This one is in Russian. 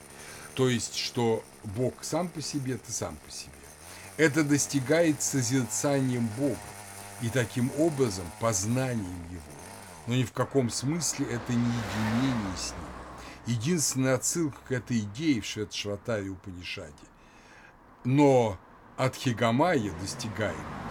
То есть, что Бог сам по себе, ты сам по себе. Это достигает созерцанием Бога и таким образом познанием его, но ни в каком смысле это не единение с ним. Единственная отсылка к этой идее в Шетшватаре у Но от Хегамая